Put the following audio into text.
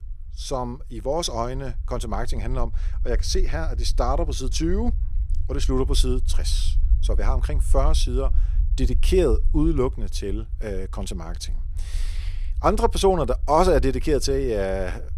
som i vores øjne, Content Marketing handler om. Og jeg kan se her, at det starter på side 20, og det slutter på side 60. Så vi har omkring 40 sider dedikeret udelukkende til uh, Content Marketing. Andre personer, der også er dedikeret til uh,